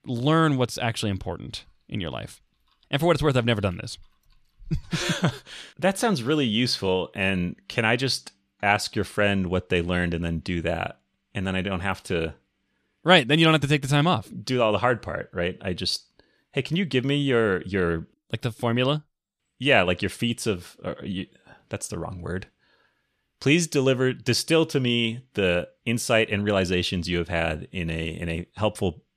learn what's actually important in your life. And for what it's worth, I've never done this. that sounds really useful. And can I just ask your friend what they learned and then do that? And then I don't have to. Right. Then you don't have to take the time off. Do all the hard part, right? I just. Hey can you give me your your like the formula yeah, like your feats of or you, that's the wrong word please deliver distill to me the insight and realizations you have had in a in a helpful